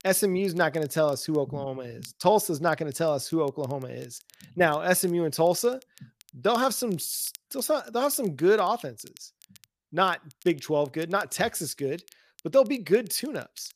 SMU's not going to tell us who Oklahoma is. Tulsa's not going to tell us who Oklahoma is. Now SMU and Tulsa, they'll have some they'll have some good offenses. Not Big Twelve good, not Texas good, but they'll be good tune ups.